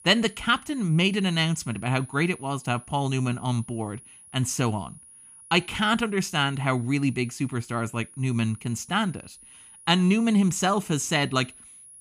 Then the captain made an announcement about how great it was to have Paul Newman on board and so on. I can't understand how really big superstars like Newman can stand it. And Newman himself has said, like,